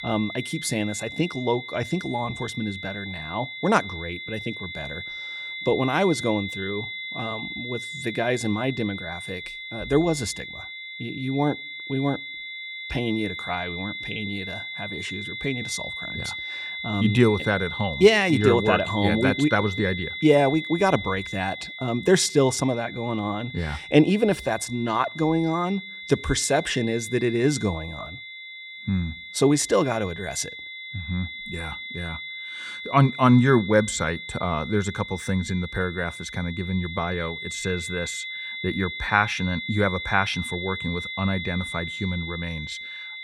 Um, I keep saying this. I think lo- I think law enforcement is better now. We're not great, but I think we're better. But when I was going through, um, with the guys in my demographic, uh, there was a stigma. Y- you weren't, we weren't Paying you to cry, we weren't paying you to have issues. We we're paying you to solve crimes. Yeah. Um, you deal with that at home. Yeah, you Your deal with work. that at home. Yeah, that's, we, we, that was the idea. Yeah, we we got to break that. Um, there's still some of that going on. Yeah, and even if that's not going on, the perception is that it is going on. Hmm. So we still got to address it. Mm-hmm. Yeah. Yeah. On on your website, uh, there's a couple things in the paragraph that's kind of given your bio. It says this that you're passionate. You have a passion for working with unidentified human remains.